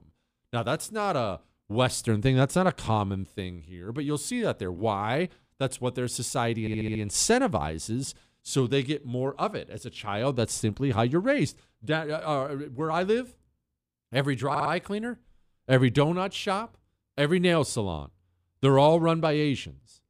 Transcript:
Now, that's not a Western thing. That's not a common thing here, but you'll see that there. Why? That's what their society incentivizes. So they get more of it. As a child, that's simply how you're raised. Where I live, every dry cleaner, every donut shop, every nail salon, they're all run by Asians.